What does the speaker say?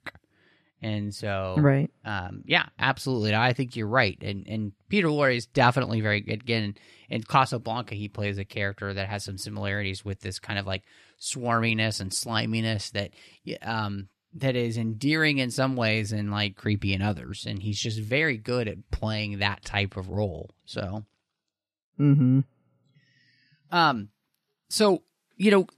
And so right. um yeah, absolutely. I think you're right. And and Peter Laurie is definitely very good again in Casablanca, he plays a character that has some similarities with this kind of like swarminess and sliminess that um that is endearing in some ways and like creepy in others and he's just very good at playing that type of role so mm-hmm. um so you know